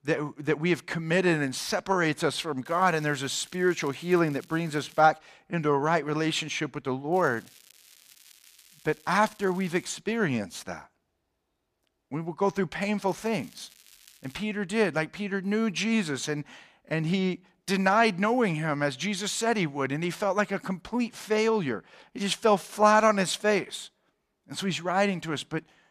that, that we have committed and separates us from God, and there's a spiritual healing that brings us back into a right relationship with the Lord, but after we've experienced that, we will go through painful things. And Peter did. Like Peter knew Jesus, and, and he denied knowing him as Jesus said he would, and he felt like a complete failure. He just fell flat on his face and so he's writing to us but,